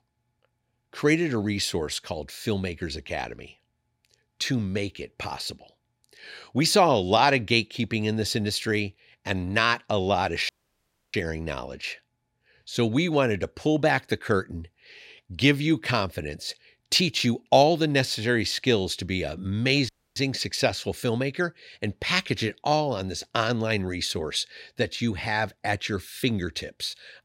created a resource called Filmmakers Academy to make it possible. We saw a lot of gatekeeping in this industry and not a lot of sharing knowledge. So we wanted to pull back the curtain. Give you confidence, teach you all the necessary skills to be an amazing, successful filmmaker, and package it all on this online resource that you have at your fingertips,